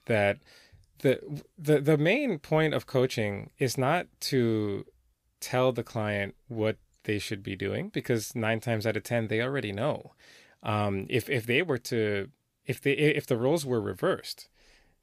that the the the main point of coaching is not to tell the client what they should be doing, because nine times out of ten, they already know. Um, if if they were to if they if the roles were reversed,